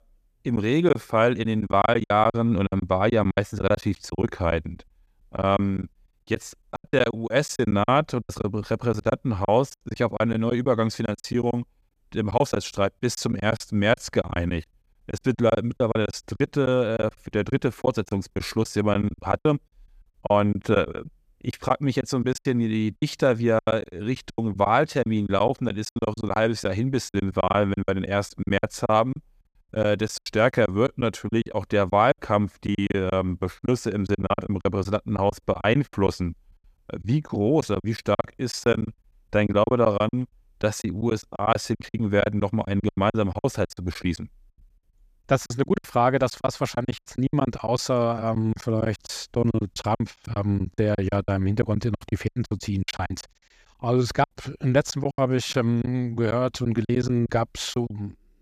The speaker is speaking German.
im Regelfall in den Wahljahren oder im Wahljahr meistens relativ zurückhaltend. Ähm, jetzt hat der US-Senat und das Repräsentantenhaus sich auf eine neue Übergangsfinanzierung im Haushaltsstreit bis zum 1. März geeinigt. Es wird mittlerweile das dritte, der dritte Fortsetzungsbeschluss, den man hatte. Und äh, ich frage mich jetzt so ein bisschen, wie dichter wir Richtung Wahltermin laufen. Dann ist noch so ein halbes Jahr hin bis zu den Wahlen, wenn wir den 1. März haben. Äh, desto stärker wird natürlich auch der Wahlkampf die äh, Beschlüsse im Senat, im Repräsentantenhaus beeinflussen. Wie groß, wie stark ist denn dein Glaube daran, dass die USA es hinkriegen werden, nochmal einen gemeinsamen Haushalt zu beschließen? Das ist eine gute Frage. Das war es wahrscheinlich jetzt niemand außer ähm, vielleicht Donald Trump, ähm, der ja da im Hintergrund dir noch die Fäden zu ziehen scheint. Also es gab, in der letzten Woche habe ich ähm, gehört und gelesen, gab es so...